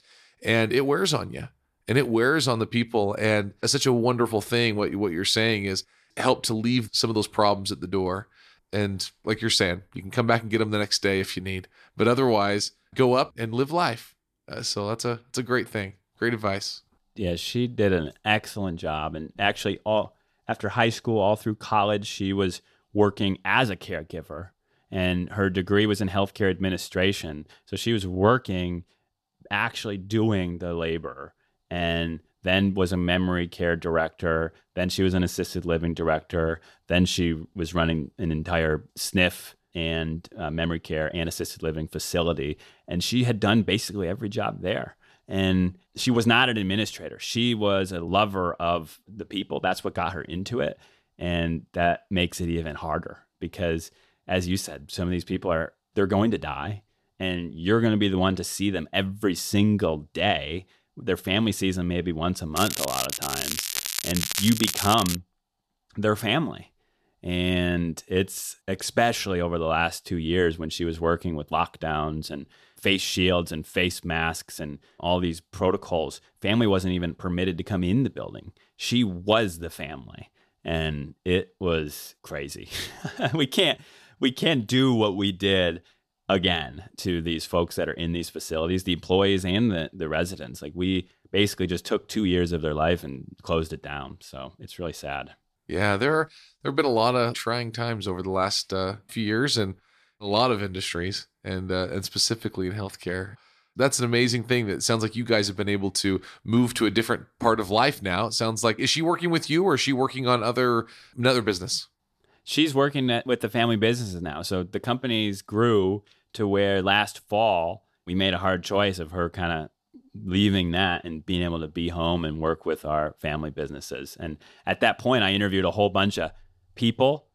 And it wears on you and it wears on the people. And it's such a wonderful thing what you, what you're saying is help to leave some of those problems at the door. And like you're saying, you can come back and get them the next day if you need. But otherwise, go up and live life. Uh, so that's a it's a great thing. Great advice. Yeah, she did an excellent job and actually all after high school, all through college, she was, working as a caregiver and her degree was in healthcare administration. So she was working, actually doing the labor. And then was a memory care director. Then she was an assisted living director. Then she was running an entire SNF and uh, memory care and assisted living facility. And she had done basically every job there. And she was not an administrator. She was a lover of the people. That's what got her into it and that makes it even harder because as you said some of these people are they're going to die and you're going to be the one to see them every single day their family sees them maybe once a month a lot of times and you become their family and it's especially over the last 2 years when she was working with lockdowns and face shields and face masks and all these protocols family wasn't even permitted to come in the building she was the family and it was crazy. we, can't, we can't do what we did again to these folks that are in these facilities, the employees and the, the residents. Like, we basically just took two years of their life and closed it down. So, it's really sad. Yeah, there, are, there have been a lot of trying times over the last uh, few years and a lot of industries, and, uh, and specifically in healthcare that's an amazing thing that sounds like you guys have been able to move to a different part of life now it sounds like is she working with you or is she working on other another business she's working at, with the family businesses now so the companies grew to where last fall we made a hard choice of her kind of leaving that and being able to be home and work with our family businesses and at that point i interviewed a whole bunch of people